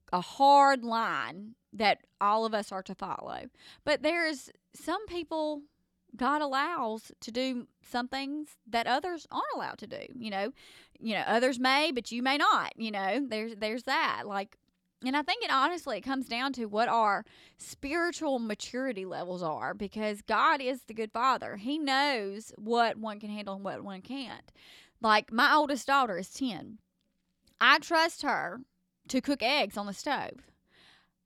a hard line that all of us are to follow. But there is some people God allows to do some things that others aren't allowed to do. You know, you know others may, but you may not. You know, there's there's that like. And I think it honestly comes down to what our spiritual maturity levels are because God is the good father. He knows what one can handle and what one can't. Like, my oldest daughter is 10. I trust her to cook eggs on the stove,